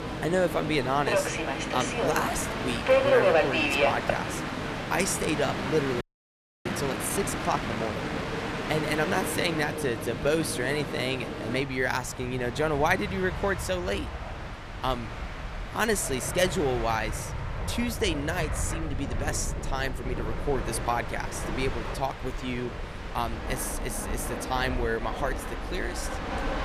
i know if i'm being honest um, last week when i recorded this podcast i stayed up literally till like six o'clock in the morning and and i'm not saying that to, to boast or anything and and maybe you're asking you know jonah why did you record so late um honestly schedule wise tuesday nights seem to be the best time for me to record this podcast to be able to talk with you um, it's, it's, it's the time where my heart's the clearest